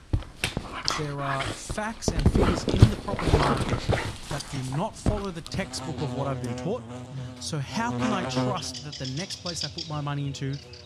there are facts and figures in the property market that do not follow the textbook of what I've been taught. Mm. So how can I trust that the next place I put my money into